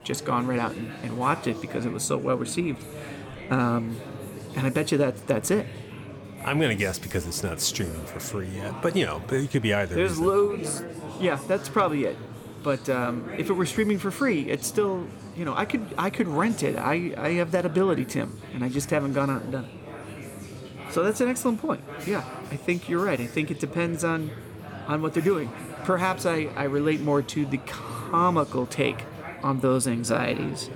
just gone right out and, and watched it because it was so well received. Um, and I bet you that, that's it. I'm gonna guess because it's not streaming for free yet. But you know, it could be either. There's loads. It. Yeah, that's probably it. But um, if it were streaming for free, it's still you know, I could I could rent it. I I have that ability, Tim, and I just haven't gone out and done it. So that's an excellent point. Yeah, I think you're right. I think it depends on on what they're doing. Perhaps I I relate more to the comical take on those anxieties.